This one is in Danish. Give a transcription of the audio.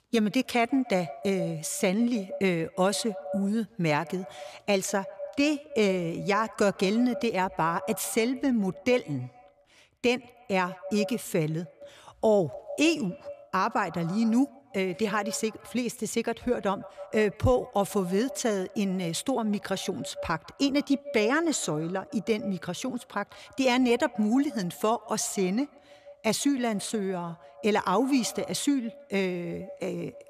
Jamen det kan den da øh, sandelig øh, også udmærket. Altså det øh, jeg gør gældende, det er bare, at selve modellen, den er ikke faldet. Og EU arbejder lige nu, øh, det har de fleste sikkert hørt om, øh, på at få vedtaget en øh, stor migrationspagt. En af de bærende søjler i den migrationspagt, det er netop muligheden for at sende asylansøgere eller afviste asyl